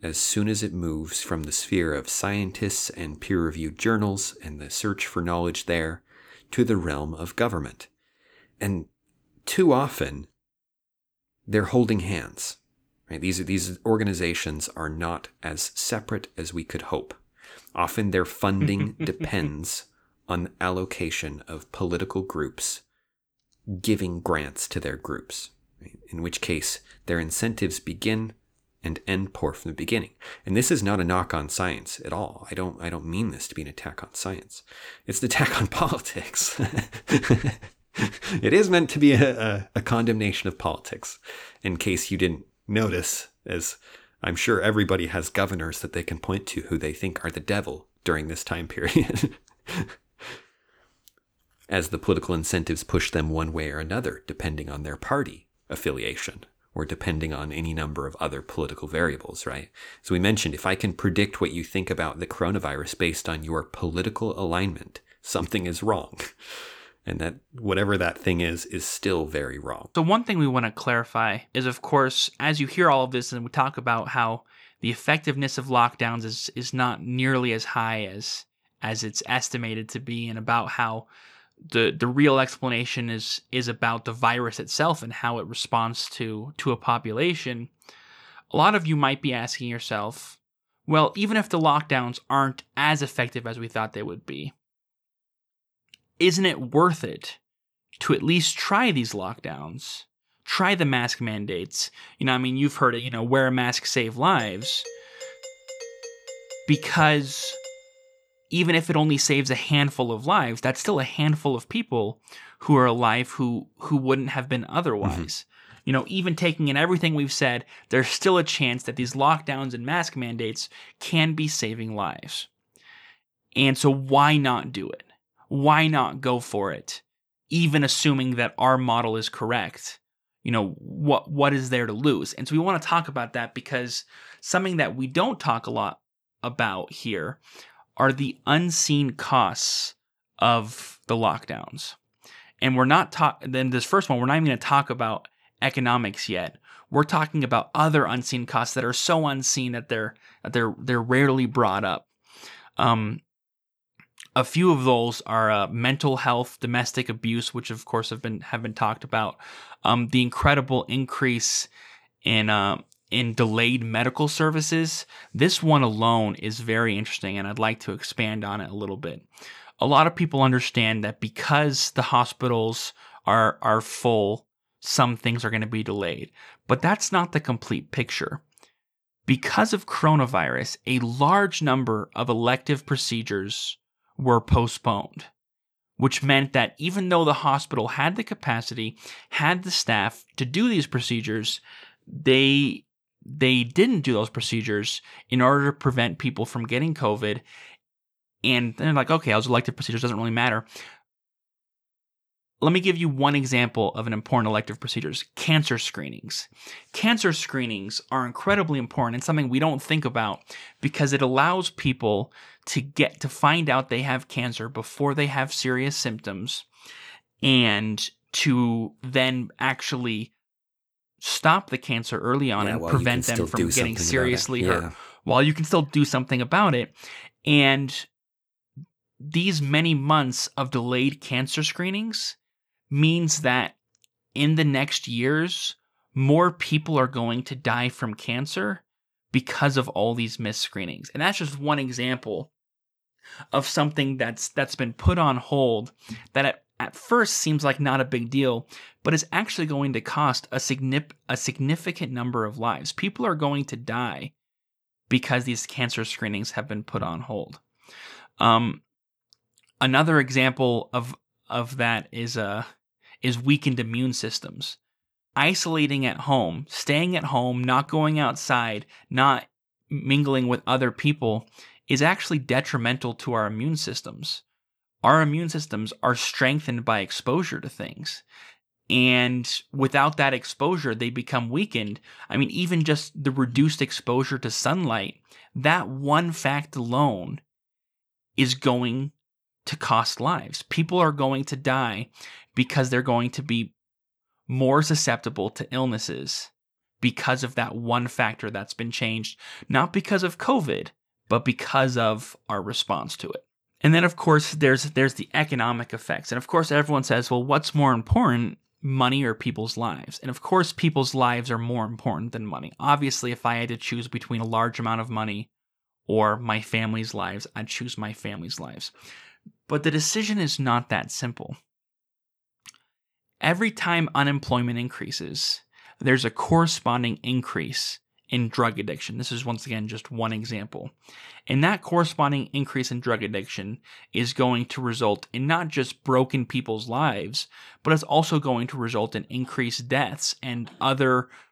as soon as it moves from the sphere of scientists and peer reviewed journals and the search for knowledge there to the realm of government. And too often they're holding hands. Right. These are, these organizations are not as separate as we could hope. Often, their funding depends on the allocation of political groups giving grants to their groups. Right? In which case, their incentives begin and end poor from the beginning. And this is not a knock on science at all. I don't I don't mean this to be an attack on science. It's an attack on politics. it is meant to be a, a condemnation of politics. In case you didn't. Notice, as I'm sure everybody has governors that they can point to who they think are the devil during this time period, as the political incentives push them one way or another, depending on their party affiliation or depending on any number of other political variables, right? So we mentioned if I can predict what you think about the coronavirus based on your political alignment, something is wrong. And that whatever that thing is, is still very wrong. So one thing we want to clarify is, of course, as you hear all of this and we talk about how the effectiveness of lockdowns is, is not nearly as high as as it's estimated to be and about how the, the real explanation is, is about the virus itself and how it responds to to a population. A lot of you might be asking yourself, well, even if the lockdowns aren't as effective as we thought they would be. Isn't it worth it to at least try these lockdowns? Try the mask mandates. You know, I mean, you've heard it, you know, wear a mask save lives. Because even if it only saves a handful of lives, that's still a handful of people who are alive who who wouldn't have been otherwise. Mm-hmm. You know, even taking in everything we've said, there's still a chance that these lockdowns and mask mandates can be saving lives. And so why not do it? why not go for it even assuming that our model is correct you know what what is there to lose and so we want to talk about that because something that we don't talk a lot about here are the unseen costs of the lockdowns and we're not talking then this first one we're not even going to talk about economics yet we're talking about other unseen costs that are so unseen that they're that they're they're rarely brought up um a few of those are uh, mental health, domestic abuse, which of course have been have been talked about. Um, the incredible increase in uh, in delayed medical services. This one alone is very interesting, and I'd like to expand on it a little bit. A lot of people understand that because the hospitals are are full, some things are going to be delayed. But that's not the complete picture. Because of coronavirus, a large number of elective procedures, were postponed, which meant that even though the hospital had the capacity, had the staff to do these procedures, they they didn't do those procedures in order to prevent people from getting COVID, and they're like, okay, I was elected. Procedures doesn't really matter. Let me give you one example of an important elective procedure, cancer screenings. Cancer screenings are incredibly important and something we don't think about because it allows people to get to find out they have cancer before they have serious symptoms and to then actually stop the cancer early on yeah, and well, prevent them from getting seriously hurt yeah. while well, you can still do something about it. And these many months of delayed cancer screenings means that in the next years more people are going to die from cancer because of all these missed screenings and that's just one example of something that's that's been put on hold that at, at first seems like not a big deal but is actually going to cost a signip, a significant number of lives people are going to die because these cancer screenings have been put on hold um another example of of that is a uh, is weakened immune systems. Isolating at home, staying at home, not going outside, not mingling with other people is actually detrimental to our immune systems. Our immune systems are strengthened by exposure to things. And without that exposure, they become weakened. I mean, even just the reduced exposure to sunlight, that one fact alone is going to cost lives. People are going to die. Because they're going to be more susceptible to illnesses because of that one factor that's been changed, not because of COVID, but because of our response to it. And then, of course, there's there's the economic effects. And of course, everyone says, well, what's more important, money or people's lives? And of course, people's lives are more important than money. Obviously, if I had to choose between a large amount of money or my family's lives, I'd choose my family's lives. But the decision is not that simple. Every time unemployment increases, there's a corresponding increase in drug addiction. This is once again just one example. And that corresponding increase in drug addiction is going to result in not just broken people's lives, but it's also going to result in increased deaths and other